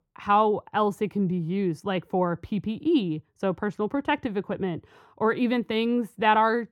how else it can be used, like for PPE, so personal protective equipment or even things that are